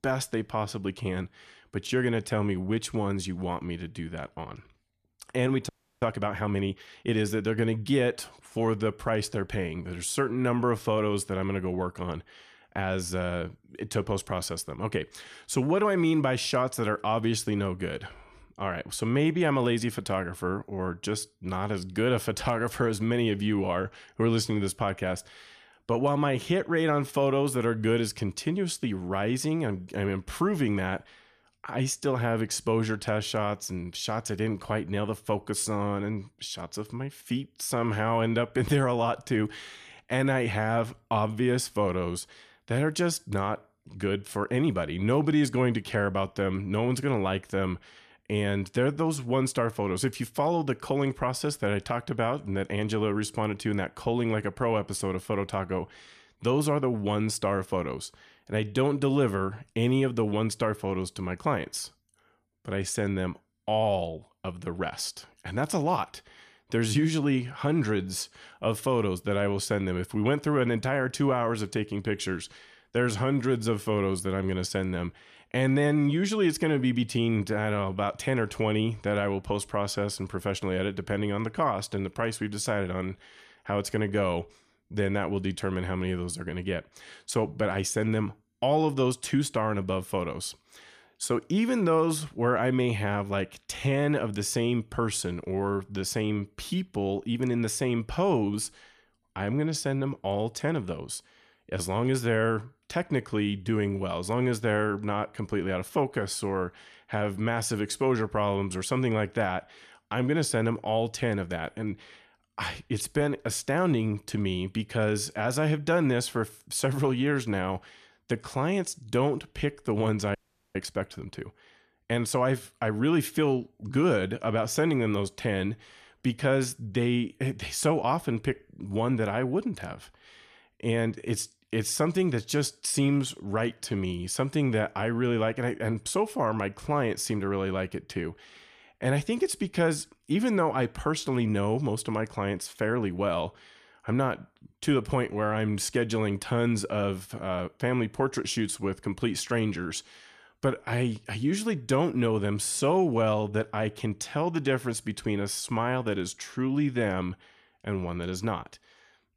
best they possibly can, but you're gonna tell me which ones you want me to do that on. And we talk about how many it is that they're gonna get for the price they're paying. There's a certain number of photos that I'm gonna go work on as uh, to post process them. Okay, so what do I mean by shots that are obviously no good? All right, so maybe I'm a lazy photographer or just not as good a photographer as many of you are who are listening to this podcast. But while my hit rate on photos that are good is continuously rising, I'm, I'm improving that. I still have exposure test shots and shots I didn't quite nail the focus on, and shots of my feet somehow end up in there a lot too. And I have obvious photos that are just not good for anybody. Nobody is going to care about them, no one's going to like them. And they're those one star photos. If you follow the culling process that I talked about and that Angela responded to in that culling like a pro episode of Photo Taco, those are the one star photos. And I don't deliver any of the one star photos to my clients, but I send them all of the rest. And that's a lot. There's usually hundreds of photos that I will send them. If we went through an entire two hours of taking pictures, there's hundreds of photos that I'm going to send them, and then usually it's going to be between I don't know about ten or twenty that I will post process and professionally edit, depending on the cost and the price we've decided on how it's going to go. Then that will determine how many of those are going to get. So, but I send them all of those two star and above photos. So even those where I may have like ten of the same person or the same people, even in the same pose, I'm going to send them all ten of those, as long as they're technically doing well as long as they're not completely out of focus or have massive exposure problems or something like that i'm going to send them all 10 of that and I, it's been astounding to me because as i have done this for f- several years now the clients don't pick the ones i expect them to and so i've i really feel good about sending them those 10 because they they so often pick one that i wouldn't have and it's it's something that just seems right to me, something that I really like. And, I, and so far, my clients seem to really like it too. And I think it's because even though I personally know most of my clients fairly well, I'm not to the point where I'm scheduling tons of uh, family portrait shoots with complete strangers, but I, I usually don't know them so well that I can tell the difference between a smile that is truly them and one that is not